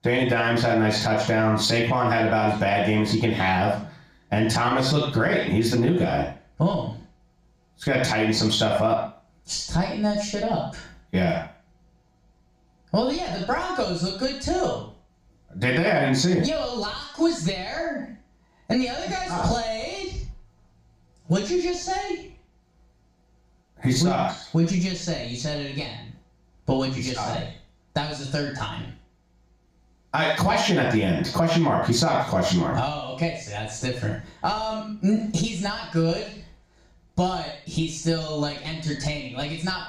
Danny Dimes had a nice touchdown. Saquon had about as bad game as he can have, and Thomas looked great. He's the new guy. Oh, he's got to tighten some stuff up. Just tighten that shit up. Yeah. Well, yeah, the Broncos look good too. Did they? I didn't see. Yo, a lock was there, and the other he guys sucked. played. What'd you just say? He sucks. What'd you just say? You said it again, but what'd you he just sucked. say? That was the third time. Uh, question at the end question mark he sucks. question mark oh okay so that's different um he's not good but he's still like entertaining like it's not